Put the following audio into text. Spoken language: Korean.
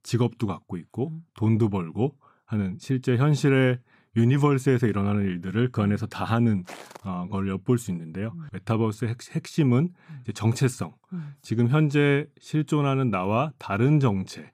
직업도 갖고 있고 돈도 벌고 하는 실제 현실의 유니버스에서 일어나는 일들을 그 안에서 다 하는, 어, 걸 엿볼 수 있는데요. 메타버스의 핵심은 정체성. 지금 현재 실존하는 나와 다른 정체,